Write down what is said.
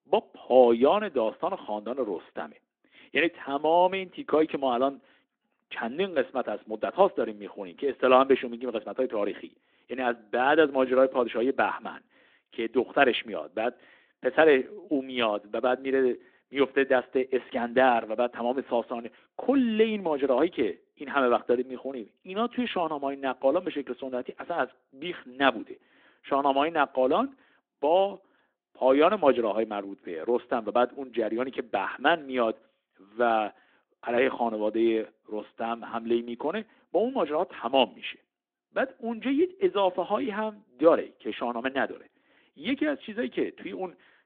با پایان داستان خاندان رستمه یعنی تمام این تیکایی که ما الان چندین قسمت از مدت هاست داریم میخونیم که هم بهشون میگیم قسمت های تاریخی یعنی از بعد از ماجرای پادشاهی بهمن که دخترش میاد بعد پسر او میاد و بعد میره میفته دست اسکندر و بعد تمام ساسانی کل این ماجراهایی که این همه وقت داریم میخونیم اینا توی شاهنامه های نقالان به شکل سنتی اصلا از بیخ نبوده شاهنامه های نقالان با پایان ماجراهای مربوط به رستم و بعد اون جریانی که بهمن میاد و علیه خانواده رستم حمله میکنه با اون ماجرا تمام میشه بعد اونجا یک اضافه هایی هم داره که شاهنامه نداره یکی از چیزایی که توی اون